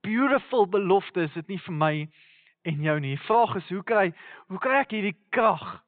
beautiful belofte is dit nie vir my en jou nie vrae is hoe kry hoe kry ek hierdie krag